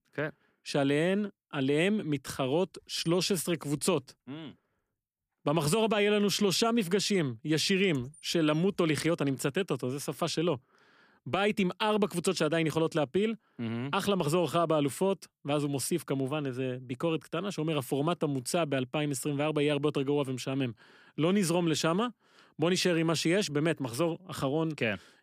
כן. Okay. שעליהם מתחרות 13 קבוצות. Mm. במחזור הבא יהיה לנו שלושה מפגשים ישירים של למות או לחיות, אני מצטט אותו, זו שפה שלו. בית עם ארבע קבוצות שעדיין יכולות להפיל, mm-hmm. אחלה מחזור הכרעה באלופות, ואז הוא מוסיף כמובן איזה ביקורת קטנה שאומר, הפורמט המוצע ב-2024 יהיה הרבה יותר גרוע ומשעמם. לא נזרום לשם, בוא נשאר עם מה שיש, באמת, מחזור אחרון, כן.